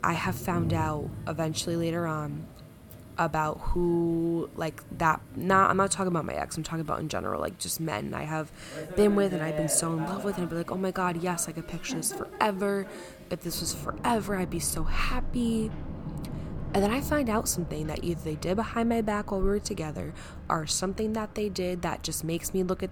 I have found out eventually later on. About who, like that, not, I'm not talking about my ex, I'm talking about in general, like just men I have been with and I've been so in love with. And I'd be like, oh my God, yes, I could picture this forever. If this was forever, I'd be so happy. And then I find out something that either they did behind my back while we were together or something that they did that just makes me look